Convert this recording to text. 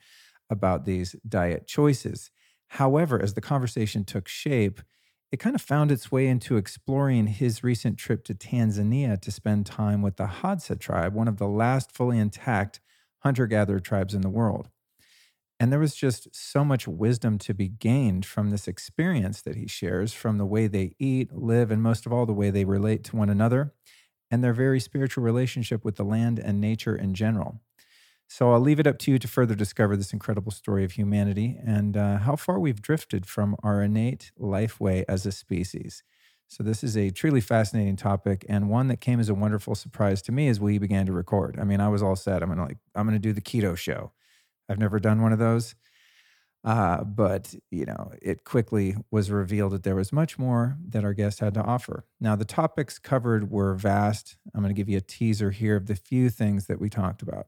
about these diet choices. However, as the conversation took shape, it kind of found its way into exploring his recent trip to Tanzania to spend time with the Hadza tribe, one of the last fully intact hunter gatherer tribes in the world and there was just so much wisdom to be gained from this experience that he shares from the way they eat live and most of all the way they relate to one another and their very spiritual relationship with the land and nature in general so i'll leave it up to you to further discover this incredible story of humanity and uh, how far we've drifted from our innate life way as a species so this is a truly fascinating topic and one that came as a wonderful surprise to me is we began to record i mean i was all set i'm going like i'm gonna do the keto show I've never done one of those. Uh, but, you know, it quickly was revealed that there was much more that our guest had to offer. Now, the topics covered were vast. I'm going to give you a teaser here of the few things that we talked